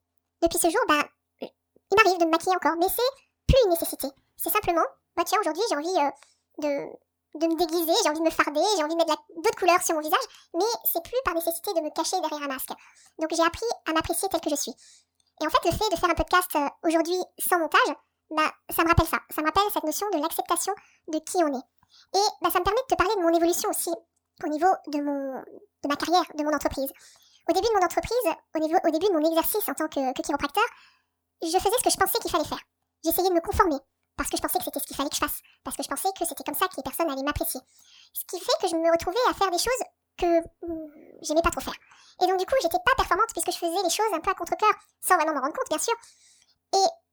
Depuis ce jour, ben il m'arrive de me maquiller encore, mais c'est plus une nécessité. C'est simplement, bah, tiens, aujourd'hui, j'ai envie euh, de, de me déguiser, j'ai envie de me farder, j'ai envie de mettre de la, d'autres couleurs sur mon visage, mais c'est plus par nécessité de me cacher derrière un masque. Donc, j'ai appris à m'apprécier tel que je suis. Et en fait, le fait de faire un podcast euh, aujourd'hui sans montage, ben, bah, ça me rappelle ça. Ça me rappelle cette notion de l'acceptation de qui on est. Et bah, ça me permet de te parler de mon évolution aussi au niveau de mon de ma carrière, de mon entreprise. Au début de mon entreprise, au, niveau, au début de mon exercice en tant que, que chiropracteur, je faisais ce que je pensais qu'il fallait faire. J'essayais de me conformer parce que je pensais que c'était ce qu'il fallait que je fasse, parce que je pensais que c'était comme ça que les personnes allaient m'apprécier ce qui fait que je me retrouvais à faire des choses que j'aimais pas trop faire et donc du coup j'étais pas performante puisque je faisais les choses un peu à contre cœur sans vraiment m'en rendre compte bien sûr et